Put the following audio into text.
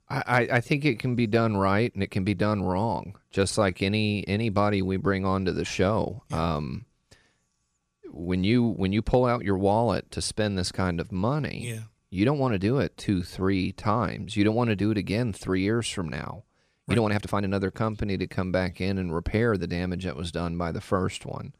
i i think it can be done right and it can be done wrong just like any anybody we bring onto the show yeah. um, when you when you pull out your wallet to spend this kind of money. yeah. You don't want to do it 2 3 times. You don't want to do it again 3 years from now. Right. You don't want to have to find another company to come back in and repair the damage that was done by the first one.